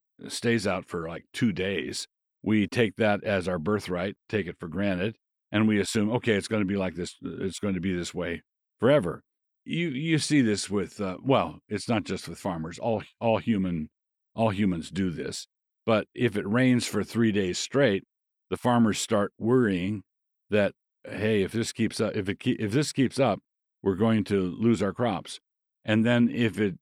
stays out for like two days. We take that as our birthright, take it for granted, and we assume, okay, it's going to be like this, it's going to be this way forever. you You see this with uh, well, it's not just with farmers. All, all human all humans do this. But if it rains for three days straight, the farmers start worrying that, hey, if this keeps up if it ke- if this keeps up, we're going to lose our crops. And then if it